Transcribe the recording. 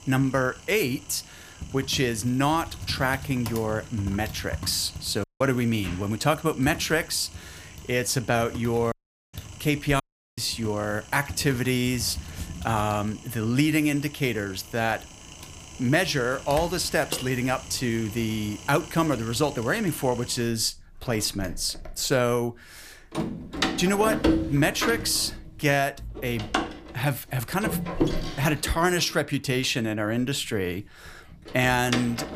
number eight, which is not tracking your metrics. So, what do we mean? When we talk about metrics, it's about your KPIs, your activities, um, the leading indicators that measure all the steps leading up to the outcome or the result that we're aiming for which is placements. So do you know what metrics get a have have kind of had a tarnished reputation in our industry and